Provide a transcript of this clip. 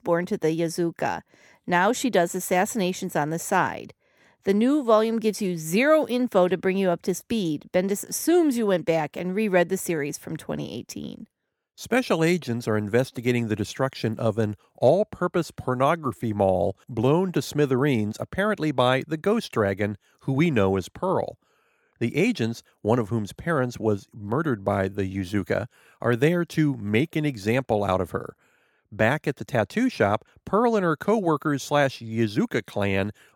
born to the yazuka now she does assassinations on the side the new volume gives you zero info to bring you up to speed bendis assumes you went back and reread the series from twenty eighteen. special agents are investigating the destruction of an all purpose pornography mall blown to smithereens apparently by the ghost dragon who we know as pearl. The agents, one of whom's parents was murdered by the Yuzuka, are there to make an example out of her. Back at the tattoo shop, Pearl and her co workers slash Yuzuka clan